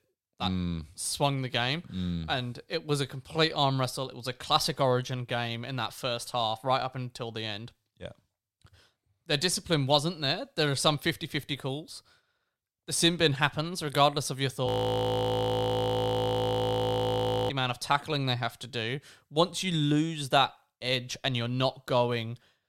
that mm. swung the game. Mm. And it was a complete arm wrestle. It was a classic origin game in that first half, right up until the end. Yeah. Their discipline wasn't there. There are some 50 50 calls. The Simbin happens regardless of your thoughts the amount of tackling they have to do, once you lose that edge and you're not going